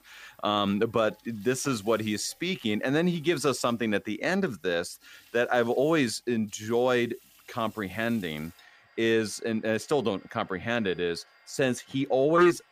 Um, but this is what he is speaking, and then he gives us something at the end of this that I've always enjoyed comprehending. Is, and I still don't comprehend it, is since he always